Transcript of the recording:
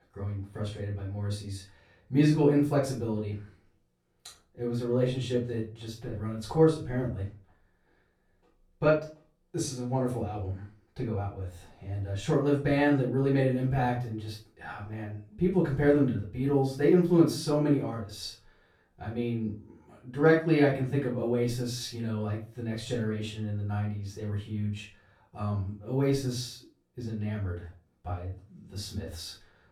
growing frustrated by Morrissey's musical inflexibility. It was a relationship that just had run its course, apparently. But this is a wonderful album to go out with and a short-lived band that really made an impact and just oh man people compare them to the Beatles they influenced so many artists I mean directly I can think of Oasis you know like the next generation in the 90s they were huge um, Oasis is enamored by the Smiths